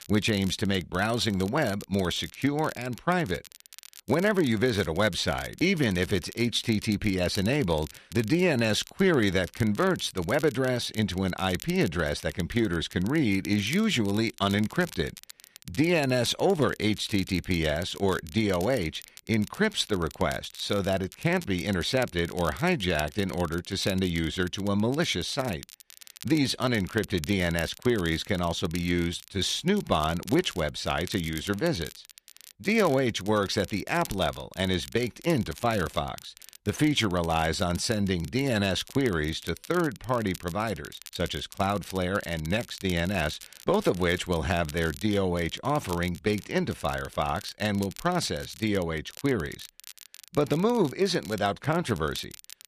which aims to make browsing the web more secure and private. Whenever you visit a website, even if it's HTTPS enabled, the DNS query that converts the web address into an IP address that computers can read is usually unencrypted. DNS over HTTPS or DOH encrypts the request so that it can't be intercepted or hijacked in order to send a user to a malicious site. These unencrypted DNS queries can also be used to snoop on which websites a user visits. DOH works at the app level and is baked into Firefox. The feature relies on sending DNS queries to third party providers such as Cloudflare and NextDNS, both of which will have their DOH offering baked into Firefox and will process DOH queries. But the move isn't without controversy.